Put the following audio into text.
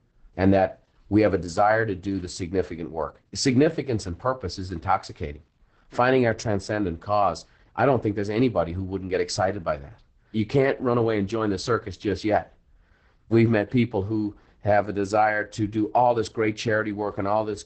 and that we have a desire to do the significant work. Significance and purpose is intoxicating. Finding our transcendent cause, I don't think there's anybody who wouldn't get excited by that. You can't run away and join the circus just yet. We've met people who have a desire to do all this great charity work and all this